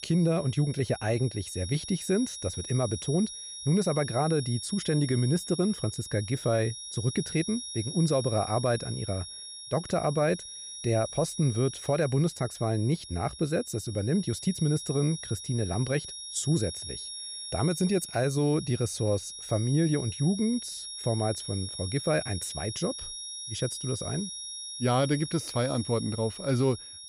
Kinder und Jugendliche eigentlich sehr wichtig sind. Das wird immer betont. Nun ist aber gerade die zuständige Ministerin, Franziska Giffey, zurückgetreten wegen unsauberer Arbeit an ihrer Doktorarbeit. Der Posten wird vor der Bundestagswahl nicht nachbesetzt, das übernimmt Justizministerin Christine Lambrecht zusätzlich. Damit sind jetzt also die Ressorts Familie und Jugend vormals von Frau Giffey ein Zweijob. Wie schätzt du das ein? Ja, da gibt es zwei Antworten drauf. Also